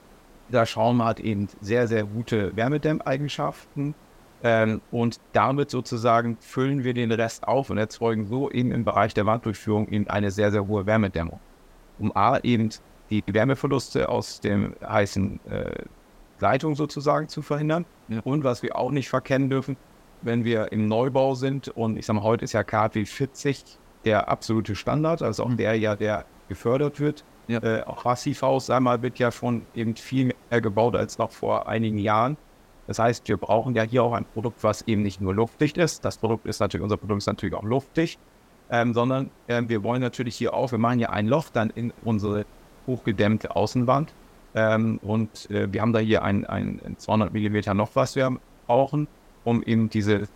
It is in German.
Dieser Schaum hat eben sehr, sehr gute Wärmedämmeigenschaften ähm, und damit sozusagen füllen wir den Rest auf und erzeugen so eben im Bereich der Wanddurchführung eben eine sehr, sehr hohe Wärmedämmung, um a eben die Wärmeverluste aus dem heißen äh, Leitung sozusagen zu verhindern mhm. und was wir auch nicht verkennen dürfen, wenn wir im Neubau sind und ich sage mal, heute ist ja KW 40 der absolute Standard, also auch der ja, der gefördert wird. Ja. Äh, auch was sagen sag wir mal, wird ja schon eben viel mehr gebaut als noch vor einigen Jahren. Das heißt, wir brauchen ja hier auch ein Produkt, was eben nicht nur luftdicht ist. Das Produkt ist natürlich, unser Produkt ist natürlich auch luftdicht, ähm, sondern äh, wir wollen natürlich hier auch, wir machen ja ein Loch dann in unsere hochgedämmte Außenwand ähm, und äh, wir haben da hier ein, ein 200 Millimeter mm noch, was wir brauchen. Um eben diese